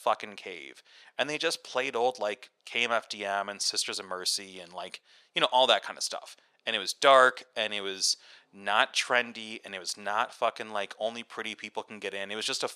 cave. And they just played old like KMFDM and Sisters of Mercy and like, you know, all that kind of stuff. And it was dark and it was not trendy and it was not fucking like only pretty people can get in. It was just a